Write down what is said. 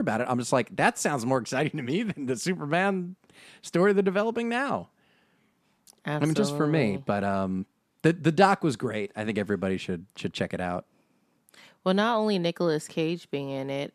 about it, I'm just like, that sounds more exciting to me than the Superman story they're developing now. Absolutely. I mean, just for me. But um, the, the doc was great. I think everybody should should check it out. Well, not only Nicolas Cage being in it,